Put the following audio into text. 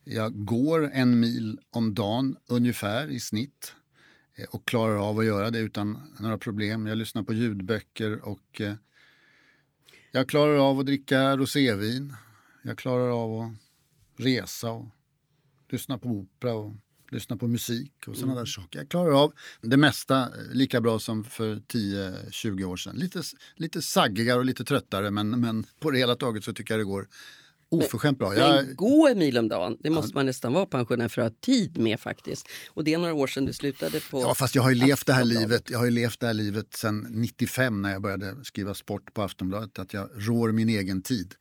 Jag går en mil om dagen ungefär i snitt. Och klarar av att göra det utan några problem. Jag lyssnar på ljudböcker och eh, jag klarar av att dricka rosévin. Jag klarar av att resa och lyssna på opera och lyssna på musik och sådana mm. där saker. Jag klarar av det mesta lika bra som för 10-20 år sedan. Lite, lite saggigare och lite tröttare men, men på det hela taget så tycker jag det går. Oförskämt bra. gå en mil om dagen, det ja. måste man nästan vara pensionär för att ha tid med faktiskt. Och det är några år sedan du slutade på Ja fast jag har, ju haft- levt det här livet. jag har ju levt det här livet sedan 95 när jag började skriva sport på Aftonbladet. Att jag rår min egen tid.